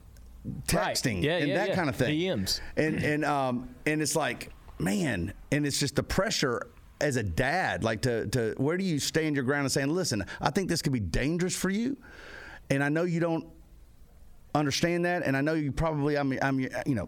texting, right. yeah, and yeah, that yeah. kind of thing. And, mm-hmm. and, um, and it's like, man, and it's just the pressure as a dad, like to to where do you stand your ground and saying, listen, I think this could be dangerous for you. And I know you don't understand that. And I know you probably I mean I'm you know,